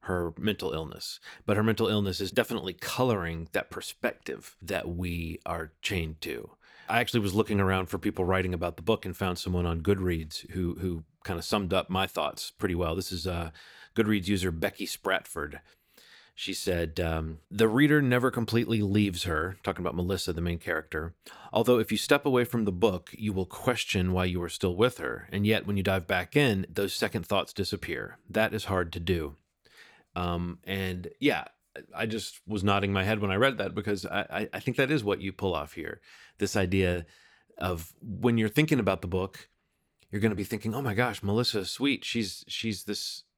her mental illness. But her mental illness is definitely coloring that perspective that we are chained to. I actually was looking around for people writing about the book and found someone on Goodreads who who kind of summed up my thoughts pretty well. This is a uh, Goodreads user, Becky Spratford she said um, the reader never completely leaves her talking about melissa the main character although if you step away from the book you will question why you are still with her and yet when you dive back in those second thoughts disappear that is hard to do um, and yeah i just was nodding my head when i read that because I, I think that is what you pull off here this idea of when you're thinking about the book you're going to be thinking oh my gosh melissa is sweet she's she's this